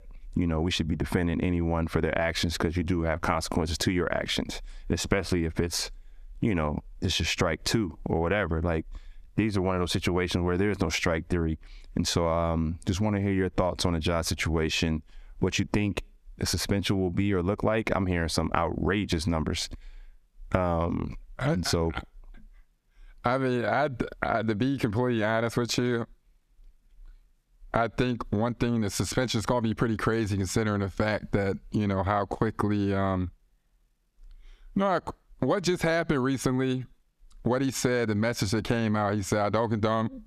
you know, we should be defending anyone for their actions because you do have consequences to your actions, especially if it's, you know, it's just strike two or whatever, like, these are one of those situations where there is no strike theory and so i um, just want to hear your thoughts on the job situation what you think the suspension will be or look like i'm hearing some outrageous numbers um, I, and so i mean I, I to be completely honest with you i think one thing the suspension is going to be pretty crazy considering the fact that you know how quickly um look you know, what just happened recently what he said, the message that came out, he said, i don't condone,